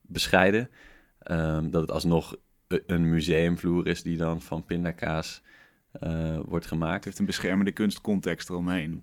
bescheiden. Uh, dat het alsnog een museumvloer is die dan van pindakaas uh, wordt gemaakt. Het heeft een beschermende kunstcontext eromheen.